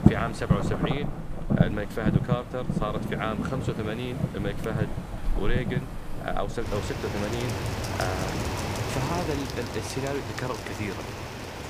في عام 77 الملك فهد وكارتر صارت في عام 85 الملك فهد وريغن او او 86 فهذا السيناريو تكرر كثيرا